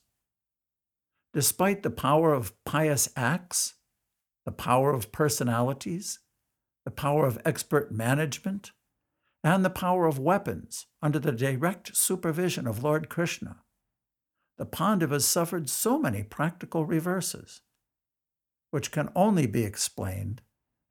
Despite the power of pious acts, the power of personalities, the power of expert management, and the power of weapons under the direct supervision of Lord Krishna, the Pandavas suffered so many practical reverses, which can only be explained